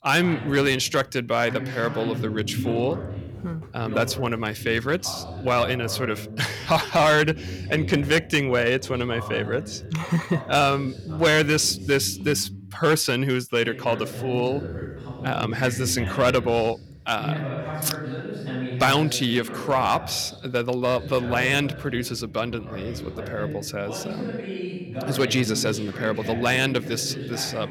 I'm really instructed by the parable of the rich fool. Hmm. Um, that's one of my favorites, while in a sort of hard and convicting way, it's one of my favorites um where this this this person who's later called a fool um has this incredible uh, bounty of crops that the the land produces abundantly is what the parable says um is what Jesus says in the parable the land of this this